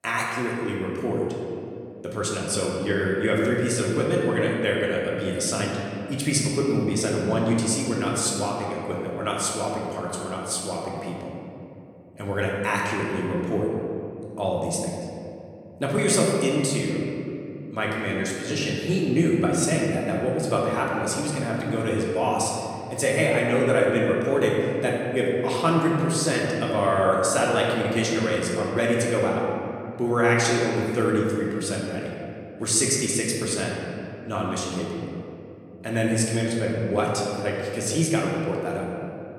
accurately report the personnel so you're you have three pieces of equipment we're going to they're going to be assigned each piece of equipment will be assigned to one UTC we're not swapping equipment we're not swapping parts we're not swapping people and we're going to accurately report all of these things now, put yourself into my commander's position. He knew by saying that, that what was about to happen was he was going to have to go to his boss and say, Hey, I know that I've been reporting that we have 100% of our satellite communication arrays are ready to go out, but we're actually only 33% ready. We're 66% non mission capable. And then his commander's going to be like, What? Because like, he's got to report that up,